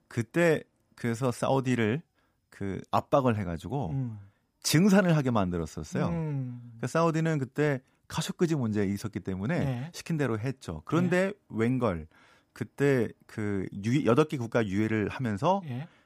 그때 그래서 사우디를 그 압박을 해가지고 음. 증산을 하게 만들었어요. 었그 음. 그러니까 사우디는 그때 카쇼크지 문제 있었기 때문에 네. 시킨 대로 했죠. 그런데 네. 웬걸? 그때 그 유, 8개 국가 유예를 하면서 예.